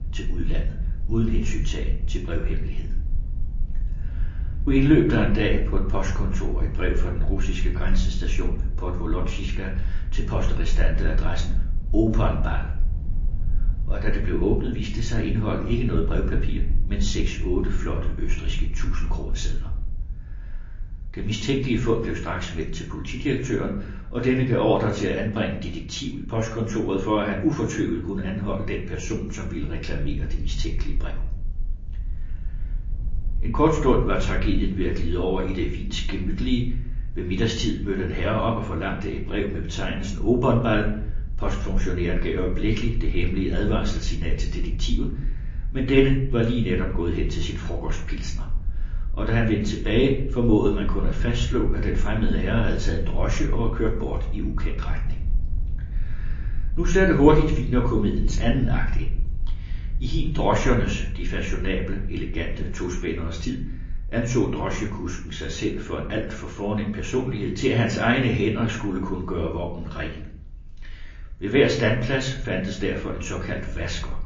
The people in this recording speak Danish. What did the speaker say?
til udlandet, uden hensyntagen til brevhemmeligheden. Nu indløb der en dag på et postkontor et brev fra den russiske grænsestation Port til posterestante adressen Opernball. Og da det blev åbnet, viste det sig indhold ikke noget brevpapir, men 6 otte flotte østriske 1000 kr. Det mistænkelige fund blev straks meldt til politidirektøren, og denne gav ordre til at anbringe detektiv i postkontoret, for at han ufortøvet kunne anholde den person, som ville reklamere det mistænkelige brev. En kort stund var tragedien ved at glide over i det vinske gemytlige. Ved middagstid mødte en herre op og forlangte et brev med betegnelsen Obernball. Postfunktionæren gav øjeblikkeligt det hemmelige advarselsignal til detektiven, men denne var lige netop gået hen til sin frokostpilsner og da han vendte tilbage, formåede man kun at fastslå, at den fremmede herre havde taget en drosje og var kørt bort i ukendt retning. Nu satte hurtigt vinerkomedens anden akt ind. I hin drosjernes, de fashionable, elegante tospænderes tid, anså drosjekusken sig selv for en alt for fornem personlighed til, at hans egne hænder skulle kunne gøre vognen ren. Ved hver standplads fandtes derfor en såkaldt vasker,